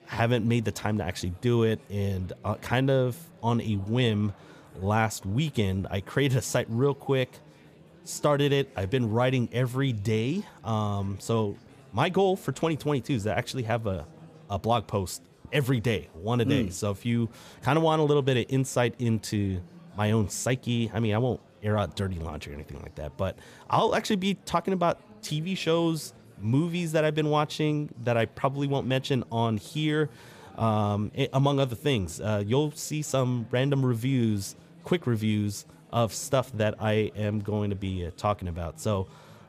haven't made the time to actually do it. And uh, kind of on a whim last weekend, I created a site real quick, started it. I've been writing every day. Um, so my goal for 2022 is to actually have a, a blog post every day, one a day. Mm. So if you kind of want a little bit of insight into my own psyche, I mean, I won't air out dirty laundry or anything like that. But I'll actually be talking about TV shows, movies that I've been watching that I probably won't mention on here, um, among other things. Uh, you'll see some random reviews, quick reviews of stuff that I am going to be uh, talking about. So